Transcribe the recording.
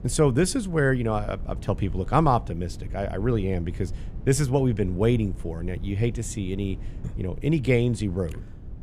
And so this is where, you know, I I tell people, look, I'm optimistic. I I really am because this is what we've been waiting for. And you hate to see any, you know, any gains erode.